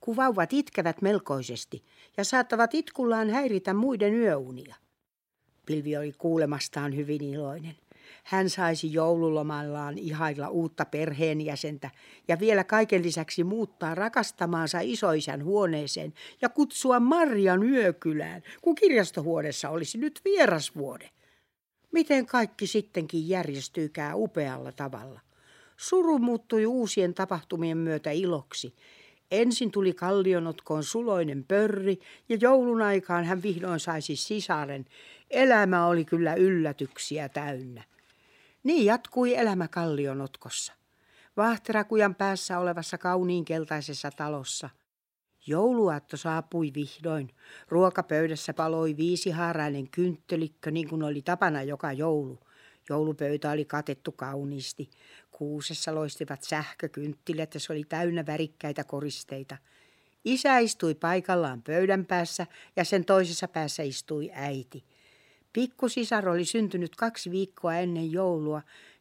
kun vauvat itkevät melkoisesti ja saattavat itkullaan häiritä muiden yöunia. Pilvi oli kuulemastaan hyvin iloinen. Hän saisi joululomallaan ihailla uutta perheenjäsentä ja vielä kaiken lisäksi muuttaa rakastamaansa isoisän huoneeseen ja kutsua Marjan yökylään, kun kirjastohuoneessa olisi nyt vierasvuode. Miten kaikki sittenkin järjestyykää upealla tavalla? Suru muuttui uusien tapahtumien myötä iloksi. Ensin tuli kallionotkoon suloinen pörri ja joulun aikaan hän vihdoin saisi sisaren. Elämä oli kyllä yllätyksiä täynnä. Niin jatkui elämä kallionotkossa, otkossa. Vahterakujan päässä olevassa kauniin keltaisessa talossa. Jouluaatto saapui vihdoin. Ruokapöydässä paloi viisi haarainen kynttelikkö, niin kuin oli tapana joka joulu. Joulupöytä oli katettu kauniisti. Kuusessa loistivat sähkökynttilet ja se oli täynnä värikkäitä koristeita. Isä istui paikallaan pöydän päässä ja sen toisessa päässä istui äiti. Pikku sisar oli syntynyt kaksi viikkoa ennen joulua